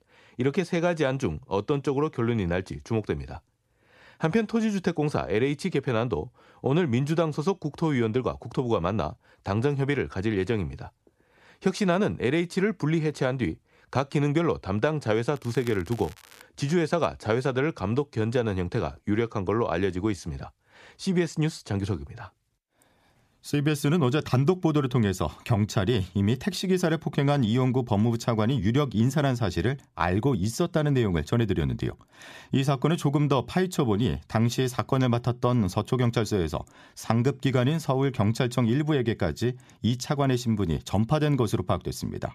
이렇게 세 가지 안중 어떤 쪽으로 결론이 날지 주목됩니다. 한편 토지주택공사 LH 개편안도 오늘 민주당 소속 국토위원들과 국토부가 만나 당장협의를 가질 예정입니다. 혁신안은 LH를 분리해체한 뒤각 기능별로 담당 자회사 두세 개를 두고 지주회사가 자회사들을 감독 견제하는 형태가 유력한 걸로 알려지고 있습니다. CBS 뉴스 장규석입니다. CBS는 어제 단독 보도를 통해서 경찰이 이미 택시 기사를 폭행한 이용구 법무부 차관이 유력 인사란 사실을 알고 있었다는 내용을 전해드렸는데요. 이 사건을 조금 더 파헤쳐 보니 당시 사건을 맡았던 서초 경찰서에서 상급 기관인 서울 경찰청 일부에게까지 이 차관의 신분이 전파된 것으로 파악됐습니다.